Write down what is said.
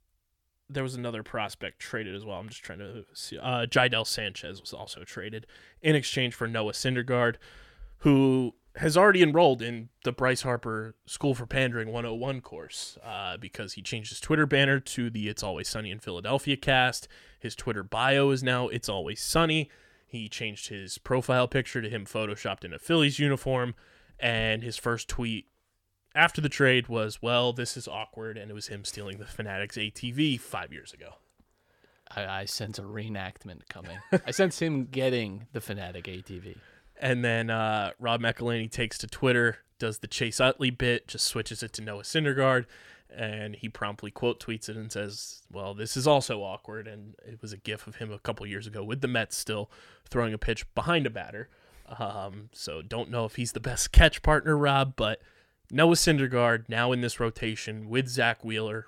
there was another prospect traded as well. I'm just trying to see. Uh, Jidel Sanchez was also traded in exchange for Noah Syndergaard, who has already enrolled in the Bryce Harper School for Pandering 101 course uh, because he changed his Twitter banner to the It's Always Sunny in Philadelphia cast. His Twitter bio is now It's Always Sunny. He changed his profile picture to him photoshopped in a Phillies uniform. And his first tweet. After the trade was well, this is awkward, and it was him stealing the Fanatics ATV five years ago. I, I sense a reenactment coming. I sense him getting the Fanatic ATV, and then uh, Rob McElhaney takes to Twitter, does the Chase Utley bit, just switches it to Noah Syndergaard, and he promptly quote tweets it and says, "Well, this is also awkward, and it was a gif of him a couple years ago with the Mets still throwing a pitch behind a batter." Um, So, don't know if he's the best catch partner, Rob, but. Noah Syndergaard now in this rotation with Zach Wheeler